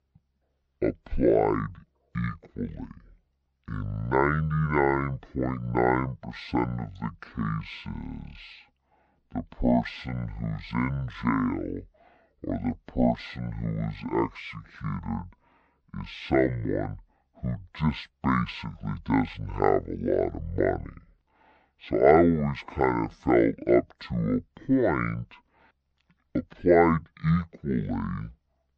applied equally. In 99.9% of the cases, the person who's in jail or the person who was executed is someone who just basically doesn't have a lot of money. So I always kind of felt up to a point applied equally,